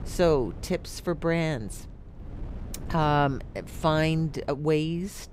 So, tips for brands. Um, find uh, ways